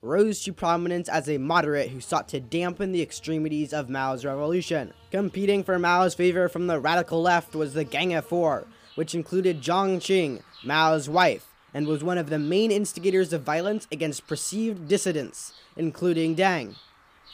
rose to prominence as a moderate who sought to dampen the extremities of Mao's revolution. Competing for Mao's favor from the radical left was the Gang of Four, which included Zhang Qing, Mao's wife and was one of the main instigators of violence against perceived dissidents including Deng.